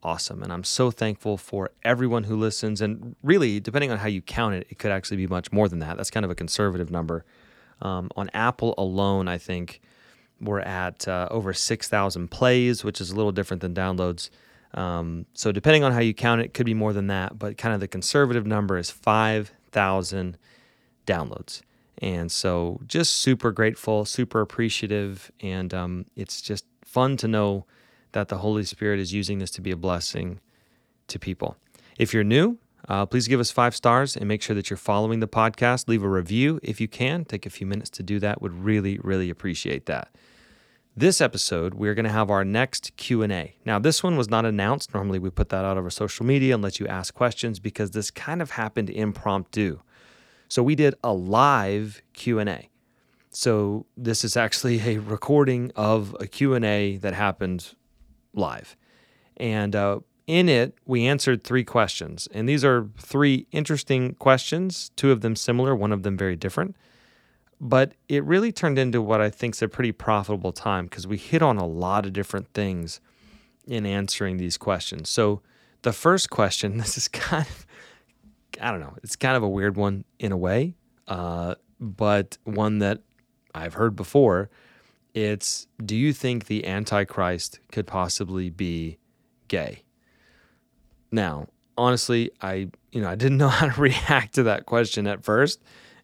awesome. And I'm so thankful for everyone who listens. And really, depending on how you count it, it could actually be much more than that. That's kind of a conservative number. Um, on Apple alone, I think we're at uh, over 6,000 plays, which is a little different than downloads. Um, so, depending on how you count it, it could be more than that. But kind of the conservative number is 5,000 downloads. And so, just super grateful, super appreciative. And um, it's just fun to know that the Holy Spirit is using this to be a blessing to people. If you're new, uh, please give us 5 stars and make sure that you're following the podcast, leave a review if you can, take a few minutes to do that. Would really really appreciate that. This episode, we're going to have our next Q&A. Now, this one was not announced. Normally, we put that out of our social media and let you ask questions because this kind of happened impromptu. So, we did a live Q&A. So, this is actually a recording of a Q&A that happened live. And uh in it, we answered three questions. And these are three interesting questions, two of them similar, one of them very different. But it really turned into what I think is a pretty profitable time because we hit on a lot of different things in answering these questions. So the first question, this is kind of, I don't know, it's kind of a weird one in a way, uh, but one that I've heard before. It's do you think the Antichrist could possibly be gay? Now, honestly, I you know I didn't know how to react to that question at first,